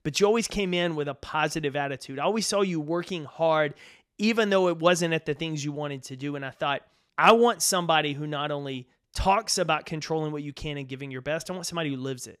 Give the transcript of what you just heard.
but you always came in with a positive attitude. I always saw you working hard, even though it wasn't at the things you wanted to do. And I thought, I want somebody who not only talks about controlling what you can and giving your best, I want somebody who lives it.